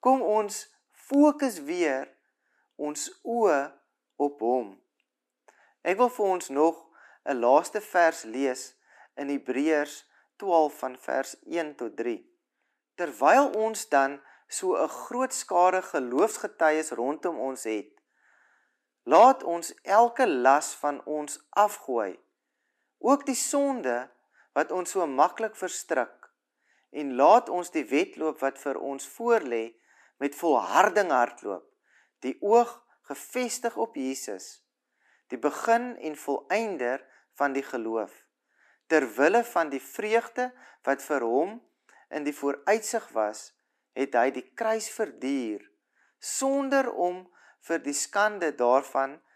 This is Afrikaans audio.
Kom ons fokus weer ons oop op hom. Ek wil vir ons nog 'n laaste vers lees in Hebreërs 12 van vers 1 tot 3. Terwyl ons dan so 'n groot skare geloofsgetuies rondom ons het, laat ons elke las van ons afgooi. Ook die sonde wat ons so maklik verstruik. En laat ons die wedloop wat vir ons voorlê met volharding hardloop, die oog gefestig op Jesus, die begin en voleinder van die geloof. Terwille van die vreugde wat vir hom in die vooruitsig was, het hy die kruis verduur sonder om vir die skande daarvan